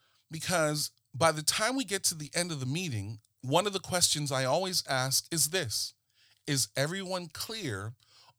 Because by the time we get to the end of the meeting, one of the questions I always ask is this Is everyone clear?